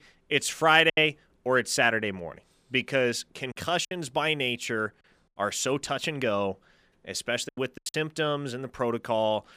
it's Friday or it's Saturday morning because concussions by nature, are so touch and go especially with the symptoms and the protocol